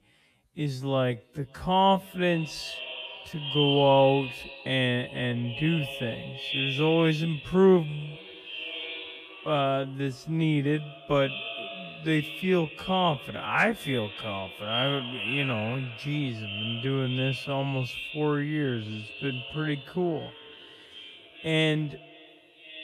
is like the confidence to go out and, and do things. There's always improvement uh that's needed, but they feel confident. I feel confident. I you know, geez, I've been doing this almost four years. It's been pretty cool. And